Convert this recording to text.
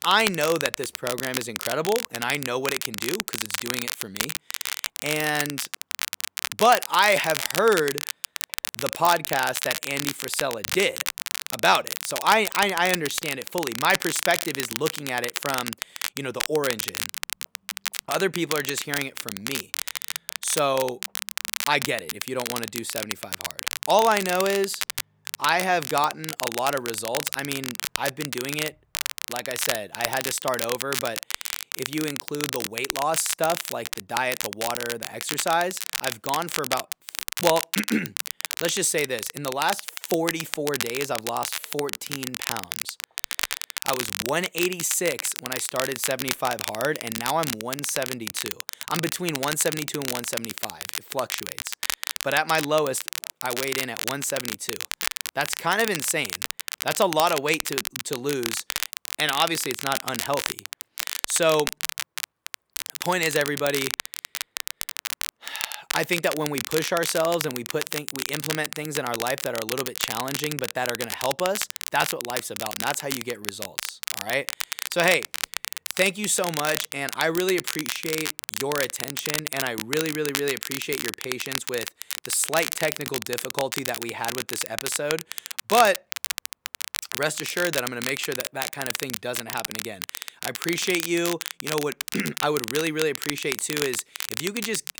I know that this program is incredible, and I know what it can do because it's doing it for me. And, but I have heard the podcast that Andy Frisella did about it, so I I, I understand it fully. My perspective is looking at it from you know the origin. Other people are just hearing it from me. So I get it if you don't want to do 75 hard. All I know is I have gotten a lot of results. I mean, I've been doing it, like I said, I had to start over. But if you include the weight loss stuff, like the diet, the water, the exercise, I've gone for about, well, let's just say this in the last 44 days, I've lost 14 pounds i was 186 when i started 75 hard and now i'm 172 i'm between 172 and 175 it fluctuates but at my lowest i weighed in at 172 that's kind of insane that's a lot of weight to, to lose and obviously it's not unhealthy so the point is everybody i think that when we push ourselves and we put things we implement things in our life that are a little bit challenging but that are going to help us that's what life's about and that's how you get results all right so hey thank you so much and i really appreciate your attention and i really really really appreciate your patience with the slight technical difficulty that we had with this episode but rest assured that i'm going to make sure that that kind of thing doesn't happen again i appreciate you you know what i would really really appreciate too is if you could just